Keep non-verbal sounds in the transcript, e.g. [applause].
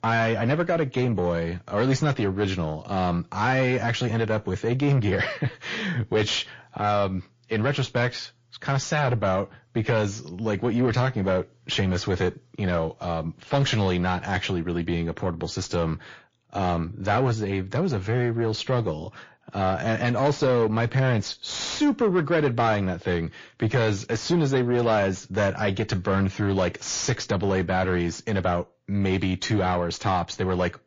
I, I never got a Game Boy, or at least not the original. Um, I actually ended up with a Game Gear, [laughs] which, um, in retrospect, was kind of sad about. Because like what you were talking about, Seamus, with it, you know, um, functionally not actually really being a portable system, um, that was a that was a very real struggle. Uh, and, and also, my parents super regretted buying that thing because as soon as they realized that I get to burn through like six AA batteries in about maybe two hours tops, they were like,